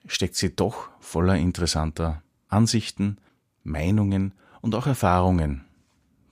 steckt sie doch voller interessanter Ansichten, Meinungen und auch Erfahrungen,